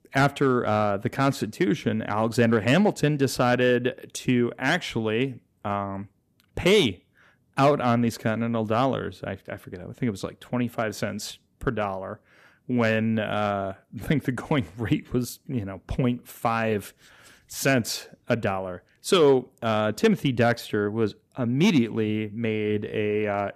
after uh, the Constitution, Alexander Hamilton decided to actually um, pay... Out on these continental dollars. I, I forget, I think it was like 25 cents per dollar when uh, I think the going rate was you know, 0.5 cents a dollar. So uh, Timothy Dexter was immediately made an uh,